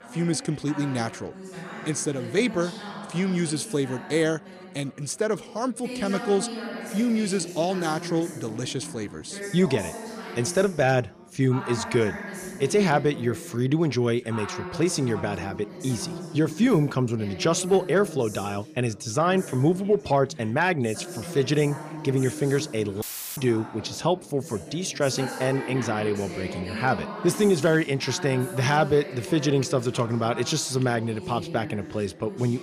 Fume is completely natural. Instead of vapor, Fume uses flavored air, and instead of harmful chemicals, fume uses all natural, delicious flavors. You get it. Instead of bad, fume is good. It's a habit you're free to enjoy and makes replacing your bad habit easy. Your fume comes with an adjustable airflow dial and is designed for movable parts and magnets for fidgeting, giving your fingers a lot do, which is helpful for de-stressing and anxiety while breaking your habit. This thing is very interesting. The habit, the fidgeting stuff they're talking about, it's just as a magnet, it pops back into place. But when you